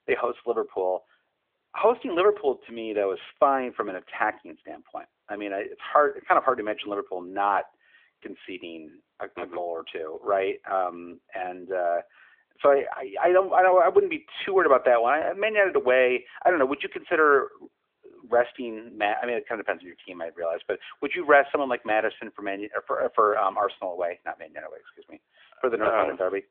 they host liverpool hosting liverpool to me though is fine from an attacking standpoint i mean it's hard it's kind of hard to imagine liverpool not conceding a, a mm-hmm. goal or two right um, and uh, so I, I, I don't i don't, i wouldn't be too worried about that one i, I mean away i don't know would you consider resting Matt I mean it kind of depends on your team I realize but would you rest someone like Madison for Man or for or for um Arsenal away not Man away excuse me for the North uh, London Derby?